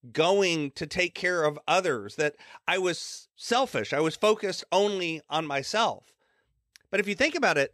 going to take care of others, that I was selfish, I was focused only on myself. But if you think about it,